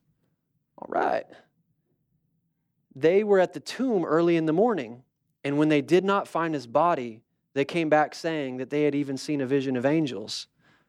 All right. They were at the tomb early in the morning. And when they did not find his body, they came back saying that they had even seen a vision of angels